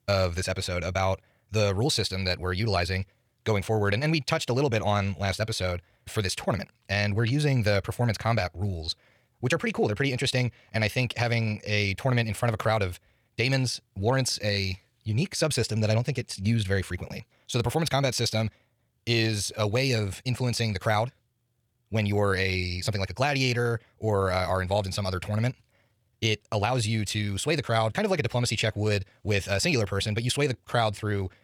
of this episode about the rule system that we're utilizing. Going forward, and and we touched a little bit on last episode for this tournament, and we're using the performance combat rules, which are pretty cool. They're pretty interesting. And I think having a tournament in front of a crowd of daemons warrants a unique subsystem that I don't think it's used very frequently. So, the performance combat system is a way of influencing the crowd. When you're a, something like a gladiator or uh, are involved in some other tournament, it allows you to sway the crowd kind of like a diplomacy check would with a singular person, but you sway the crowd through